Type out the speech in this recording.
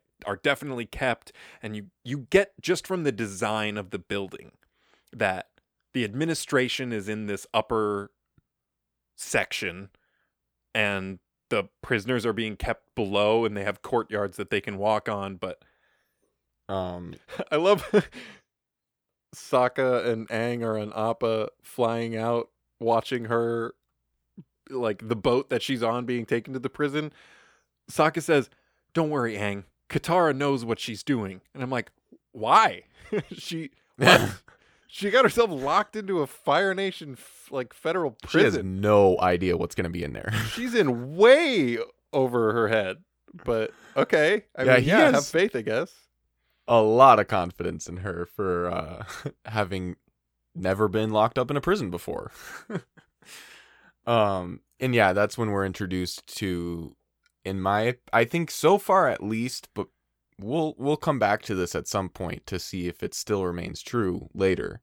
are definitely kept. And you, you, get just from the design of the building, that the administration is in this upper section, and the prisoners are being kept below, and they have courtyards that they can walk on. But um. I love Saka and Ang or an Oppa flying out watching her like the boat that she's on being taken to the prison saka says don't worry hang katara knows what she's doing and i'm like why she <what? laughs> she got herself locked into a fire nation like federal prison she has no idea what's gonna be in there she's in way over her head but okay I yeah, mean, yeah have faith i guess a lot of confidence in her for uh having never been locked up in a prison before um and yeah that's when we're introduced to in my i think so far at least but we'll we'll come back to this at some point to see if it still remains true later